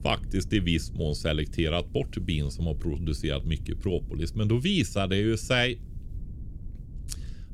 faktiskt i viss mån selekterat bort bin som har producerat mycket propolis. Men då visar det ju sig